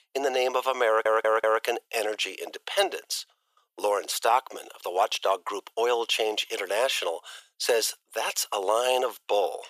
in the name of american energy independence lauren stockman of the watchdog group oil change international says that's a line of bull